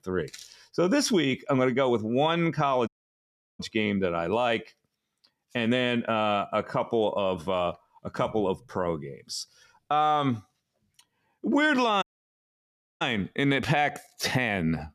three so this week i'm going to go with one college game that i like and then uh, a couple of uh, a couple of pro games um, weird line in the pac 10